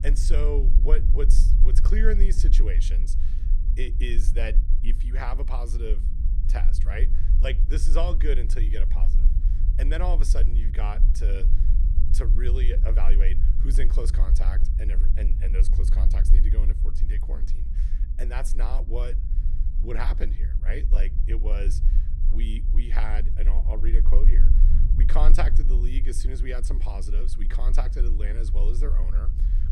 and so what what's what's clear in these situations is that if you have a positive Test right, like this is all good until you get a positive, positive. and then all of a sudden you've got to to really evaluate who's in close contact and every, and and those close contacts need to go into 14 day quarantine, and that's not what would happened here, right? Like it was we we had and I'll, I'll read a quote here. We contacted the league as soon as we had some positives. We contacted Atlanta as well as their owner.